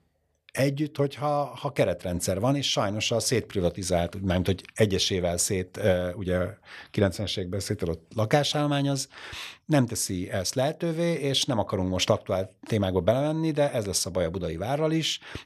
együtt, hogyha ha keretrendszer van, és sajnos a szétprivatizált, mert hogy egyesével szét, ugye 90-es szétadott lakásállomány az, nem teszi ezt lehetővé, és nem akarunk most aktuál témákba belemenni, de ez lesz a baj a Budai Várral is,